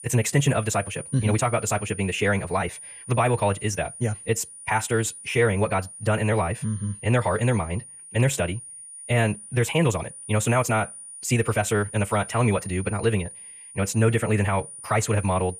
it's an extension of discipleship. Mm-hmm. You know, we talk about discipleship being the sharing of life. The Bible College is that, yeah, it's pastors sharing what God's done in their life mm-hmm. in their heart, in their mind, in their study, and there's handles on it, you know, so now it's not see the professor in the front telling me what to do, but not living it. you know it's no differently than how Christ would have modeled